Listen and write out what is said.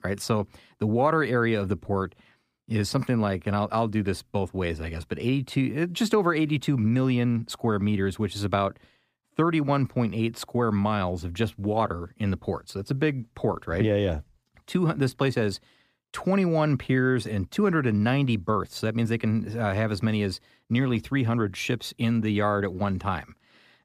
right so the water area of the port is something like and I'll I'll do this both ways I guess but 82 just over 82 million square meters which is about 31.8 square miles of just water in the port so that's a big port right yeah yeah 200 this place has 21 piers and 290 berths. So that means they can uh, have as many as nearly 300 ships in the yard at one time.